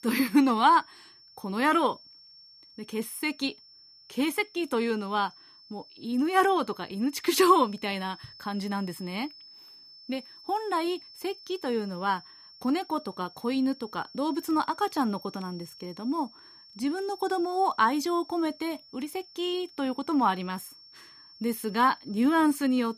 というのはこの野郎欠席、軽席というのは、もう犬野郎とか犬畜生みたいな感じなんですね。で本来、石器というのは、子猫とか子犬とか動物の赤ちゃんのことなんですけれども、自分の子供を愛情を込めて売り席ということもあります。ですが、ニュアンスによ